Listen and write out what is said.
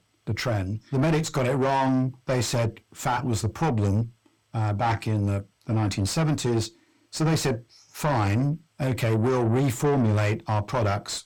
the trend the medics got it wrong they said fat was the problem uh, back in the, the 1970s so they said fine okay we'll reformulate our products